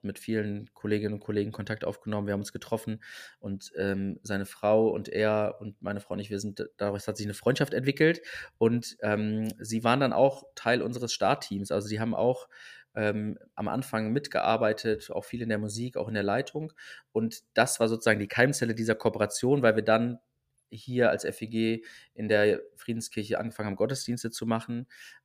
mit vielen Kolleginnen und Kollegen Kontakt aufgenommen. Wir haben uns getroffen und ähm, seine Frau und er und meine Frau und ich, wir sind, daraus hat sich eine Freundschaft entwickelt und ähm, sie waren dann auch Teil unseres Startteams. Also sie haben auch ähm, am Anfang mitgearbeitet, auch viel in der Musik, auch in der Leitung. Und das war sozusagen die Keimzelle dieser Kooperation, weil wir dann hier als FEG in der Friedenskirche angefangen haben, Gottesdienste zu machen.